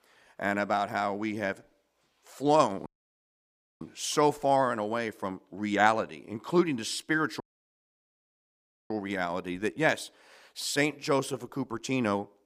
and about how we have flown so far and away from reality, including the spiritual reality, that yes, St. Joseph of Cupertino